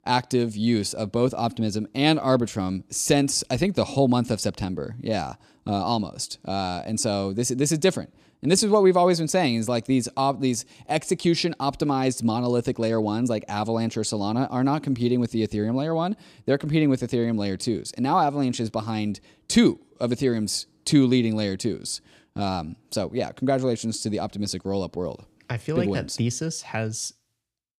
Active use of both optimism and arbitrum since I think the whole month of September, yeah, uh, almost. Uh, and so this this is different. And this is what we've always been saying is like these op- these execution optimized monolithic layer ones like Avalanche or Solana are not competing with the Ethereum layer one. They're competing with Ethereum layer twos. And now Avalanche is behind two of Ethereum's two leading layer twos. Um, so yeah, congratulations to the optimistic roll up world. I feel Big like wins. that thesis has